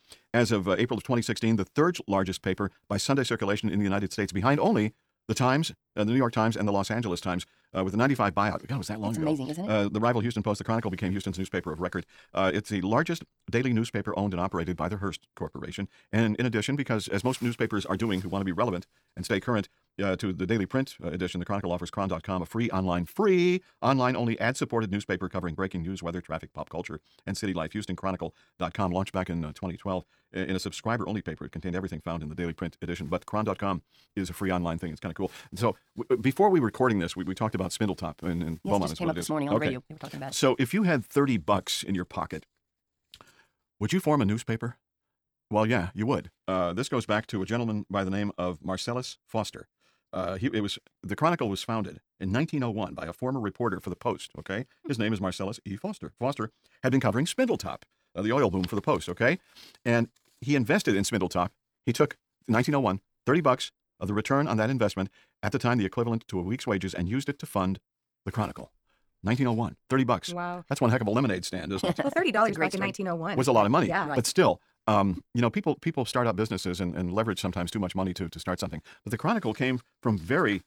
as of uh, april of 2016 the third largest paper by sunday circulation in the united states behind only the times uh, the New York Times and the Los Angeles Times, uh, with the 95 buyout. God, it was that long it's ago? It's amazing, isn't it? Uh, the rival Houston Post, the Chronicle, became Houston's newspaper of record. Uh, it's the largest daily newspaper owned and operated by the Hearst Corporation. And in addition, because as most newspapers are doing, who want to be relevant and stay current uh, to the daily print uh, edition, the Chronicle offers cron.com a free online free. Online only ad supported newspaper covering breaking news, weather, traffic, pop culture, and city life. HoustonChronicle.com launched back in uh, 2012 in a subscriber only paper. It contained everything found in the daily print edition. But cron.com is a free online thing. It's kind of cool. So w- before we were recording this, we, we talked about Spindletop and in- yes, Beaumont it just is came up it this morning on okay. the radio. They were talking about it. So if you had 30 bucks in your pocket, would you form a newspaper? Well, yeah, you would. Uh, this goes back to a gentleman by the name of Marcellus Foster. Uh, He—it was—the Chronicle was founded in 1901 by a former reporter for the Post. Okay, his name is Marcellus E. Foster. Foster had been covering Spindletop, uh, the oil boom for the Post. Okay, and he invested in Spindletop. He took 1901. Thirty bucks of the return on that investment, at the time the equivalent to a week's wages, and used it to fund the Chronicle, nineteen o one. Thirty bucks. Wow, that's one heck of a lemonade stand, isn't it? well, thirty dollars back story. in nineteen o one was a lot of money. Yeah, right. But still, um, you know, people people start up businesses and and leverage sometimes too much money to to start something. But the Chronicle came from very